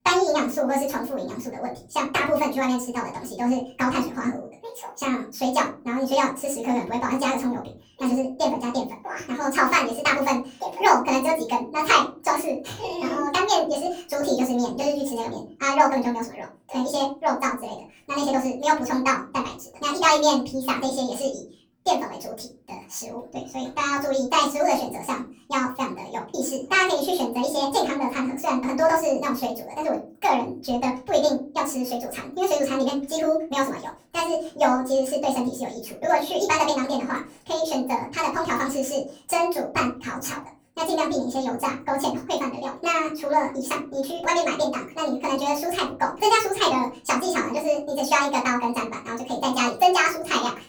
单一营养素或是重复营养素的问题，像大部分你去外面吃到的东西都是高碳水化合物的。没错，像水饺，然后你水饺吃十颗可能不会爆，要加个葱油饼。那就是淀粉加淀粉哇，然后炒饭也是大部分淀粉，肉可能只有几根，那菜装饰，嗯,嗯嗯，然后干面也是主体就是面，就是去吃那个面啊，肉根本就没有什么肉对，对，一些肉燥之类的，那那些都是没有补充到蛋白质的。那意大利面、披萨这一些也是以淀粉为主体的食物，对，所以大家要注意在食物的选择上。要非常的有意识，大家可以去选择一些健康的餐盒。虽然很多都是那种水煮的，但是我个人觉得不一定要吃水煮餐，因为水煮餐里面几乎没有什么油。但是油其实是对身体是有益处。如果去一般的便当店的话，可以选择它的烹调方式是蒸、煮、拌、烤、炒的。要尽量避免一些油炸、勾芡、烩饭的料理。那除了以上，你去外面买便当，那你可能觉得蔬菜不够。增加蔬菜的小技巧呢，就是你只需要一个刀跟砧板，然后就可以在家里增加蔬菜量